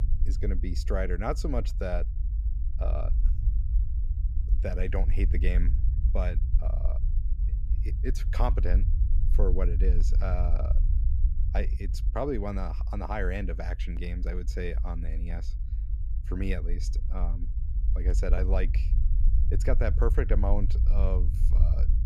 is going to be Strider. Not so much that uh, that I don't hate the game, but uh, it, it's competent for what it is. Uh, I it's probably one the on the higher end of action games, I would say on the NES for me at least. Um, like I said, I like it's got that perfect amount of uh,